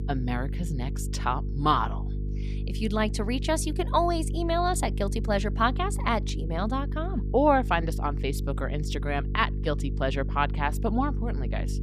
America's next top model. If you'd like to reach us, you can always email us at guiltypleasurepodcast at gmail.com or find us on Facebook or Instagram at guiltypleasurepodcast. But more importantly, guys,